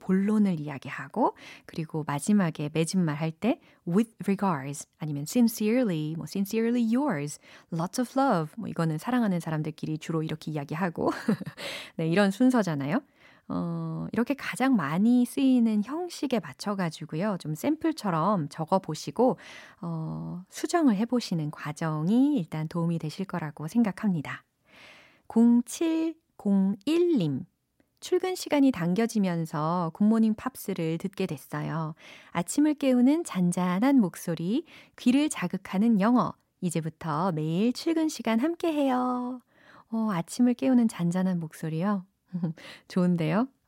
이야기하고, 그리고 마지막에 매진말 할 때, with regards, 아니면 sincerely, 뭐, sincerely yours, lots of love, 뭐, 이거는 사랑하는 사람들끼리 주로 이렇게 이야기하고, 네, 이런 순서잖아요. 어, 이렇게 가장 많이 쓰이는 형식에 맞춰가지고요, 좀 샘플처럼 적어 보시고, 어, 수정을 해 보시는 과정이 일단 도움이 되실 거라고 생각합니다. 0701님. 출근 시간이 당겨지면서 굿모닝 팝스를 듣게 됐어요. 아침을 깨우는 잔잔한 목소리, 귀를 자극하는 영어. 이제부터 매일 출근 시간 함께 해요. 어, 아침을 깨우는 잔잔한 목소리요?